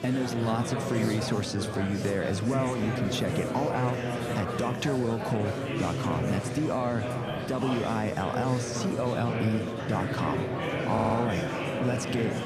and there's lots of free resources for you there as well. You can check it all out at drwillcole.com. That's D-R-W-I-L-L-C-O-L-E.com. All right, let's get